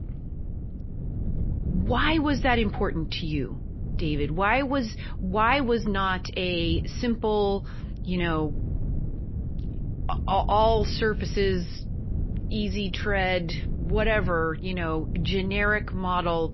why was that important to you david why was why was not a simple you know all surfaces easy tread whatever you know generic model